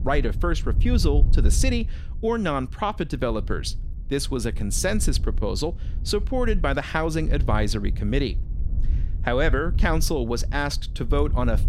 right of first refusal to the city or non-profit developers. This was a consensus proposal supported by the Housing Advisory Committee. However, Council was asked to vote on a